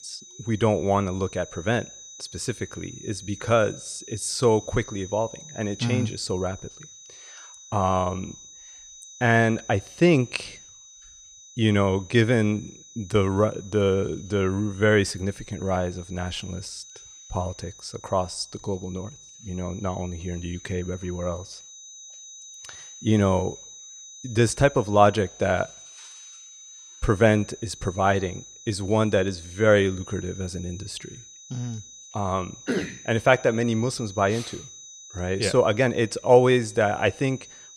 we don't want to look at prevent specifically is because it's so quickly evolving and it changes mm-hmm. so rapidly. Um, and I think, you know, given the, the, the very significant rise of nationalist politics across the global north, you know, not only here in the UK, but everywhere else, you know, this type of logic that prevent is providing. Is one that is very lucrative as an industry, mm. um, and in fact, that many Muslims buy into, right? Yeah. So again, it's always that I think